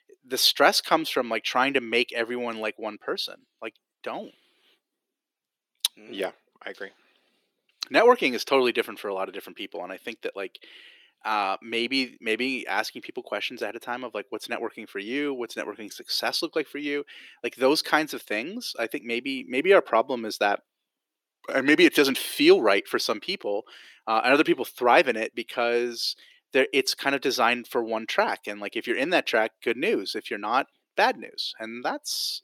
the stress comes from like trying to make everyone like one person. Like, don't. Yeah, I agree. Networking is totally different for a lot of different people, and I think that like uh, maybe maybe asking people questions ahead of time of like what's networking for you, what's networking success look like for you, like those kinds of things. I think maybe maybe our problem is that, and maybe it doesn't feel right for some people, uh, and other people thrive in it because. There, it's kind of designed for one track, and like if you're in that track, good news. If you're not, bad news. And that's